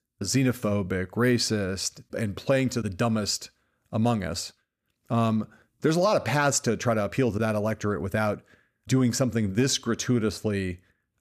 xenophobic, racist, and playing to the dumbest among us, um, there's a lot of paths to try to appeal to that electorate without doing something this gratuitously